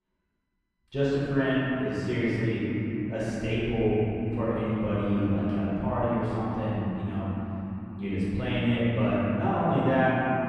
just a friend is seriously a staple for anybody, like at a party or something, you know. You just playing it. But not only that,